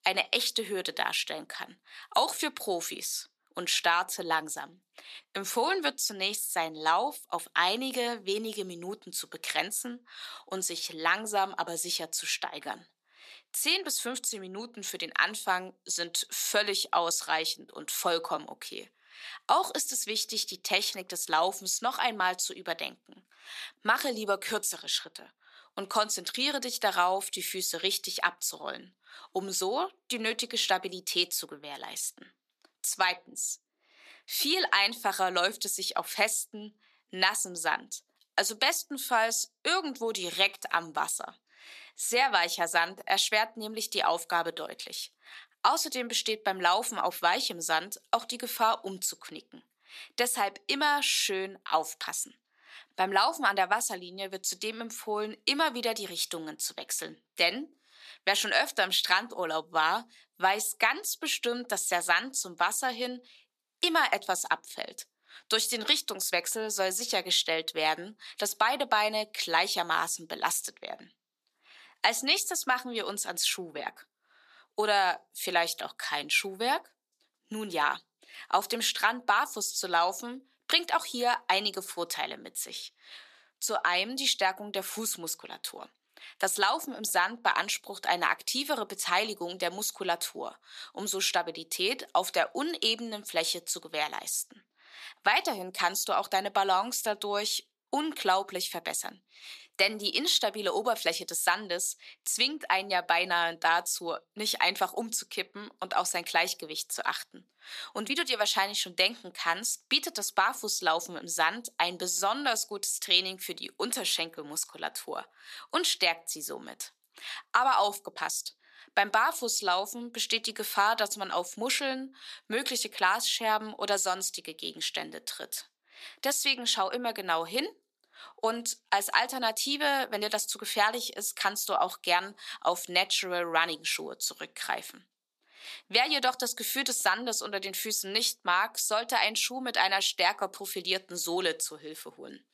eine echte Hürde darstellen kann, auch für Profis und starte langsam. Empfohlen wird zunächst, seinen Lauf auf einige wenige Minuten zu begrenzen und sich langsam aber sicher zu steigern. 10 bis 15 Minuten für den Anfang sind völlig ausreichend und vollkommen okay. Auch ist es wichtig, die Technik des Laufens noch einmal zu überdenken. Mache lieber kürzere Schritte und konzentriere dich darauf, die Füße richtig abzurollen, um so die nötige Stabilität zu gewährleisten. Zweitens, viel einfacher läuft es sich auf festen, nassem Sand, also bestenfalls irgendwo direkt am Wasser. Sehr weicher Sand erschwert nämlich die Aufgabe deutlich. Außerdem besteht beim Laufen auf weichem Sand auch die Gefahr, umzuknicken. Deshalb immer schön aufpassen. Beim Laufen an der Wasserlinie wird zudem empfohlen, immer wieder die Richtungen zu wechseln, denn Wer schon öfter im Strandurlaub war, weiß ganz bestimmt, dass der Sand zum Wasser hin immer etwas abfällt. Durch den Richtungswechsel soll sichergestellt werden, dass beide Beine gleichermaßen belastet werden. Als nächstes machen wir uns ans Schuhwerk. Oder vielleicht auch kein Schuhwerk. Nun ja, auf dem Strand barfuß zu laufen, bringt auch hier einige Vorteile mit sich. Zu einem die Stärkung der Fußmuskulatur. Das Laufen im Sand beansprucht eine aktivere Beteiligung der Muskulatur, um so Stabilität auf der unebenen Fläche zu gewährleisten. Weiterhin kannst du auch deine Balance dadurch unglaublich verbessern. Denn die instabile Oberfläche des Sandes zwingt einen ja beinahe dazu, nicht einfach umzukippen und auf sein Gleichgewicht zu achten. Und wie du dir wahrscheinlich schon denken kannst, bietet das Barfußlaufen im Sand ein besonders gutes Training für die Unterschenkelmuskulatur und stärkt sie somit. Aber aufgepasst, beim Barfußlaufen besteht die Gefahr, dass man auf Muscheln, mögliche Glasscherben oder sonstige Gegenstände tritt. Deswegen schau immer genau hin und als Alternative, wenn dir das zu gefährlich ist, kannst du auch gern auf Natural Running Schuhe zurückgreifen. Wer jedoch das Gefühl des Sandes unter den Füßen nicht mag, sollte einen Schuh mit einer stärker profilierten Sohle zur Hilfe holen.